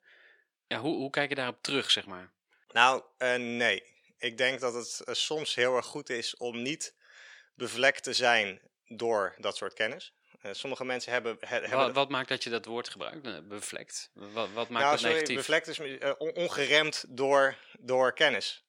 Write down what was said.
Ja, hoe, hoe kijk je daarop terug, zeg maar? Nou, uh, nee. Ik denk dat het uh, soms heel erg goed is om niet bevlekt te zijn door dat soort kennis. Uh, sommige mensen hebben... He, hebben wat, wat maakt dat je dat woord gebruikt, bevlekt? Wat, wat maakt dat nou, negatief? Nou, bevlekt is uh, on, ongeremd door, door kennis. Uh,